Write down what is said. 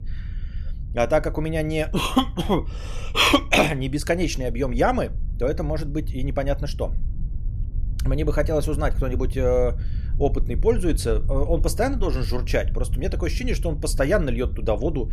А так как у меня не, не бесконечный объем ямы, то это может быть и непонятно что. Мне бы хотелось узнать кто-нибудь опытный пользуется, он постоянно должен журчать. Просто у меня такое ощущение, что он постоянно льет туда воду,